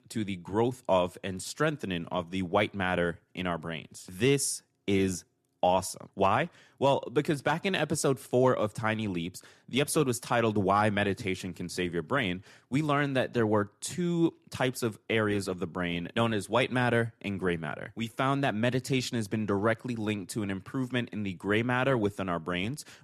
to the growth of and strengthening of the white matter in our brains. This is awesome. Why? Well, because back in episode four of Tiny Leaps, the episode was titled Why Meditation Can Save Your Brain. We learned that there were two. Types of areas of the brain known as white matter and gray matter. We found that meditation has been directly linked to an improvement in the gray matter within our brains,